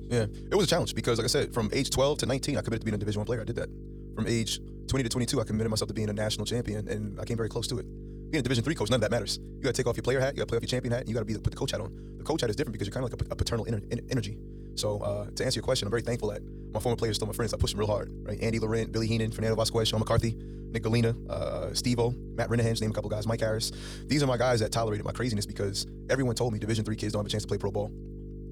Yeah. It was a challenge because like I said from age 12 to 19 I committed to being a Division 1 player. I did that. From age 20 to 22 I committed myself to being a national champion and I came very close to it. Being a Division 3 coach, none of that matters. You got to take off your player hat, you got to play off your champion hat, and you got to be the, put the coach hat on. The coach hat is different because you're kind of like a, p- a paternal en- en- energy. So uh, to answer your question, I'm very thankful that my former players told still my friends. I pushed them real hard. Right, Andy Laurent, Billy Heenan, Fernando Vasquez, Sean McCarthy, Nick Galena, uh, Steve O, Matt Renahan, just name a couple of guys. Mike Harris. These are my guys that tolerated my craziness because everyone told me Division Three kids don't have a chance to play pro ball.